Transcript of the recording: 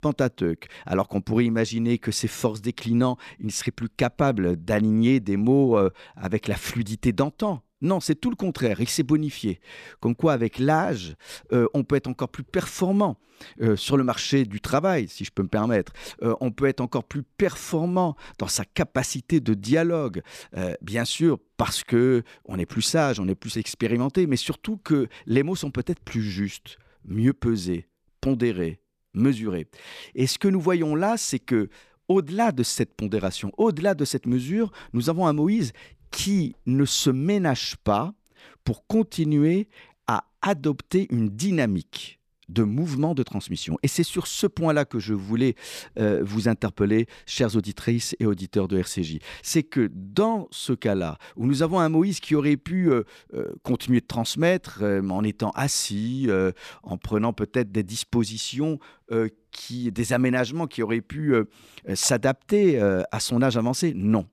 Pentateuque, alors qu'on pourrait imaginer que ses forces déclinant, il serait plus capable d'aligner des mots avec la fluidité d'antan. Non, c'est tout le contraire, il s'est bonifié. Comme quoi avec l'âge, euh, on peut être encore plus performant euh, sur le marché du travail si je peux me permettre. Euh, on peut être encore plus performant dans sa capacité de dialogue, euh, bien sûr parce que on est plus sage, on est plus expérimenté, mais surtout que les mots sont peut-être plus justes, mieux pesés, pondérés, mesurés. Et ce que nous voyons là, c'est que au-delà de cette pondération, au-delà de cette mesure, nous avons un Moïse qui ne se ménage pas pour continuer à adopter une dynamique de mouvement de transmission. Et c'est sur ce point-là que je voulais euh, vous interpeller, chères auditrices et auditeurs de RCJ. C'est que dans ce cas-là, où nous avons un Moïse qui aurait pu euh, continuer de transmettre euh, en étant assis, euh, en prenant peut-être des dispositions, euh, qui, des aménagements qui auraient pu euh, s'adapter euh, à son âge avancé, non.